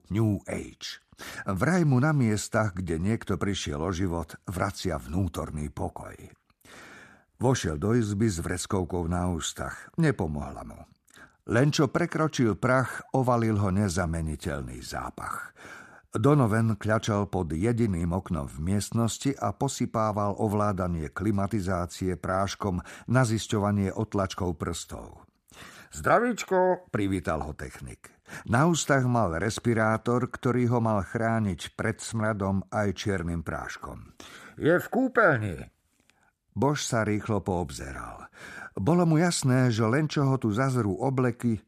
New Age. Vraj mu na miestach, kde niekto prišiel o život, vracia vnútorný pokoj. Vošiel do izby s vreskovkou na ústach. Nepomohla mu. Len čo prekročil prach, ovalil ho nezameniteľný zápach. Donoven kľačal pod jediným oknom v miestnosti a posypával ovládanie klimatizácie práškom na zisťovanie otlačkov prstov. Zdravičko privítal ho technik. Na ústach mal respirátor, ktorý ho mal chrániť pred smradom aj čiernym práškom. Je v kúpeľni, Bož sa rýchlo poobzeral. Bolo mu jasné, že len čoho tu zazru obleky,